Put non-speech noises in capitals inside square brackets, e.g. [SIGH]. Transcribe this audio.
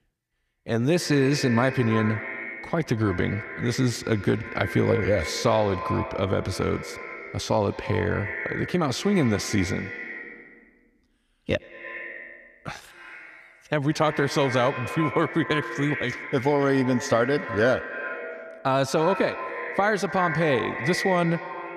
and this is in my opinion quite the grouping this is a good i feel like oh, a yeah. solid group of episodes a solid pair They came out swinging this season yeah [LAUGHS] have we talked ourselves out before we actually like before we even started yeah uh, so okay Fires of Pompeii. This one,